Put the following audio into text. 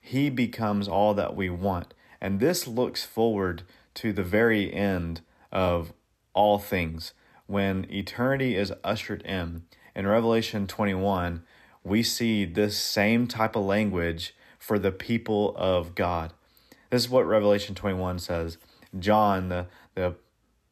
He becomes all that we want. And this looks forward to the very end of all things when eternity is ushered in. In Revelation 21, we see this same type of language for the people of God. This is what Revelation 21 says. John, the, the